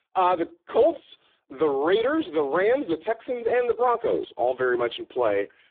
uh, the colts the raiders the rams the texans and the broncos all very much in play